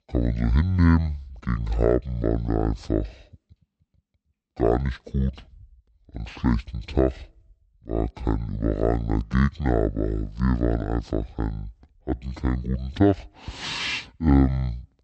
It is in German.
kann man so hinnehmen. Gegen Haben waren wir einfach gar nicht gut, an schlechten Tag. War kein überragender Gegner, aber wir waren einfach kein, hatten keinen guten Tag. Ähm,